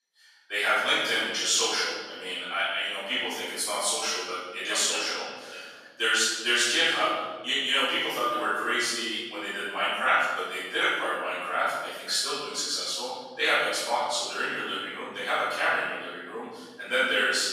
they have linkedin which is social i mean I, you know people think it's not social but it oh, is social definitely, definitely. there's there's github you, you know people thought they were crazy when they did minecraft but they did acquire minecraft i think still doing successful they have xbox so they're in your living room they have a camera in your living room and then there's